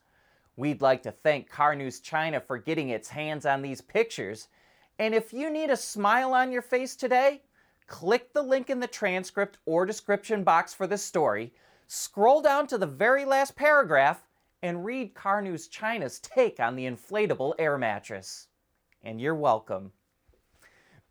$14,000. We'd like to thank Car News China for getting its hands on these pictures. And if you need a smile on your face today, click the link in the transcript or description box for this story. Scroll down to the very last paragraph and read Car News China's take on the inflatable air mattress. And you're welcome.